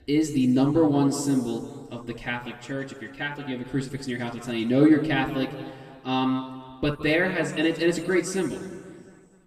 is the number one symbol of the Catholic Church. If you're Catholic, you have a crucifix in your house. I tell you, know you're Catholic. Um, but there has, and it's and it's a great symbol.